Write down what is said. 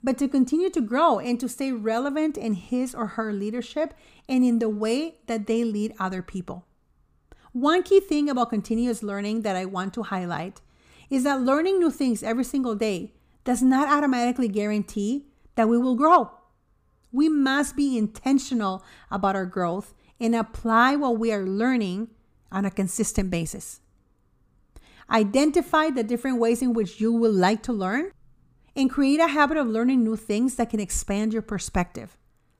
but to continue to grow and to stay relevant in his or her leadership and in the way that they lead other people. One key thing about continuous learning that I want to highlight is that learning new things every single day does not automatically guarantee that we will grow. We must be intentional about our growth and apply what we are learning on a consistent basis. Identify the different ways in which you would like to learn and create a habit of learning new things that can expand your perspective.